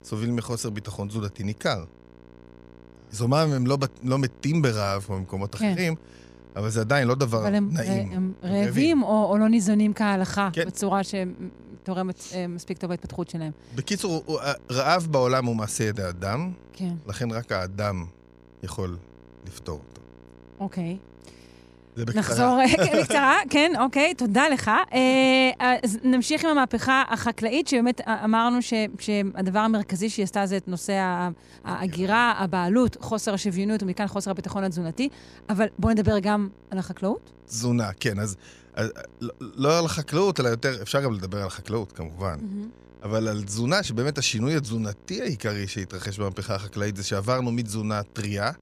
סובלים מחוסר ביטחון תזודתי ניכר. זאת אומרת, הם לא, לא מתים ברעב או במקומות כן. אחרים, אבל זה עדיין לא דבר נעים. אבל הם, נעים. הם, הם רעבים, הם רעבים. או, או לא ניזונים כהלכה, כן. בצורה שאתה מספיק טוב ההתפתחות שלהם. בקיצור, הוא, רעב בעולם הוא מעשה ידי אדם, כן. לכן רק האדם יכול לפתור אותו. אוקיי. Okay. נחזור בקצרה, כן, אוקיי, תודה לך. אז נמשיך עם המהפכה החקלאית, שבאמת אמרנו שהדבר המרכזי שהיא עשתה זה את נושא האגירה, הבעלות, חוסר השוויונות, ומכאן חוסר הביטחון התזונתי, אבל בואו נדבר גם על החקלאות. תזונה, כן, אז לא על החקלאות, אלא יותר אפשר גם לדבר על החקלאות, כמובן, אבל על תזונה, שבאמת השינוי התזונתי העיקרי שהתרחש במהפכה החקלאית זה שעברנו מתזונה טריה,